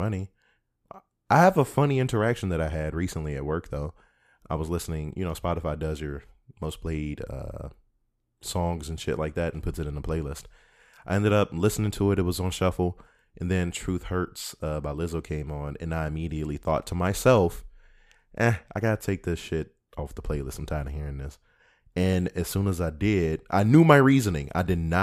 I have a funny interaction that I had recently at work, though i was listening you know spotify does your most played uh songs and shit like that and puts it in the playlist i ended up listening to it it was on shuffle and then truth hurts uh, by lizzo came on and i immediately thought to myself eh i gotta take this shit off the playlist i'm tired of hearing this and as soon as i did i knew my reasoning i did